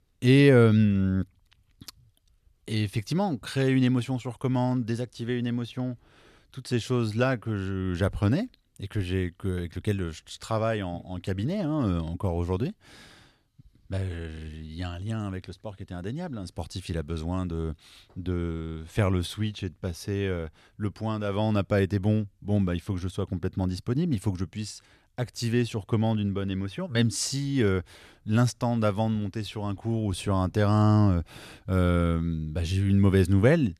et effectivement, créer une émotion sur commande, désactiver une émotion... Toutes ces choses là que je, j'apprenais et que j'ai que, avec lequel je, je travaille en, en cabinet hein, encore aujourd'hui, il bah, y a un lien avec le sport qui était indéniable. Un sportif, il a besoin de de faire le switch et de passer euh, le point d'avant n'a pas été bon. Bon, bah, il faut que je sois complètement disponible. Il faut que je puisse activer sur commande une bonne émotion, même si euh, l'instant d'avant de monter sur un court ou sur un terrain, euh, bah, j'ai eu une mauvaise nouvelle.